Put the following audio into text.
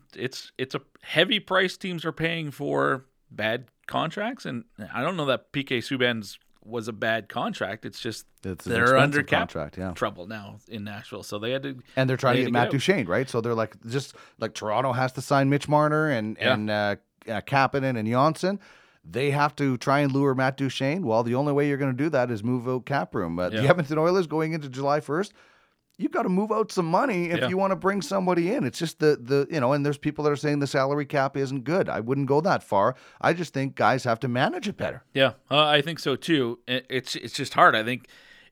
it's, it's a heavy price teams are paying for bad contracts and i don't know that pk subban's was a bad contract. It's just it's they're under cap contract. Yeah, trouble now in Nashville. So they had to, and they're trying they to get, get, get Matt get Duchesne, right? So they're like, just like Toronto has to sign Mitch Marner and yeah. and uh, Kapanen and Janssen. They have to try and lure Matt Duchesne. Well, the only way you're going to do that is move out cap room. Uh, yeah. The Edmonton Oilers going into July first. You have got to move out some money if yeah. you want to bring somebody in. It's just the the you know, and there's people that are saying the salary cap isn't good. I wouldn't go that far. I just think guys have to manage it better. Yeah, uh, I think so too. It's it's just hard. I think